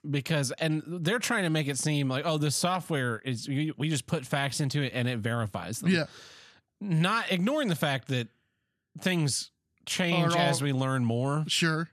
because and they're trying to make it seem like oh the software is we just put facts into it and it verifies them yeah not ignoring the fact that things change all, as we learn more sure